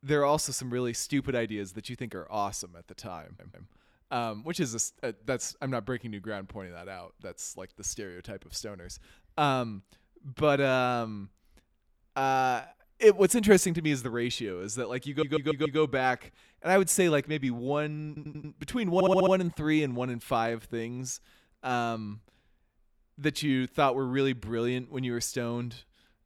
there are also some really stupid ideas that you think are awesome at the time, um, which is a, a, that's I'm not breaking new ground pointing that out. That's like the stereotype of stoners. Um, but um, uh, it, what's interesting to me is the ratio is that like you go back. And I would say, like, maybe one – between one and three and one and five things um, that you thought were really brilliant when you were stoned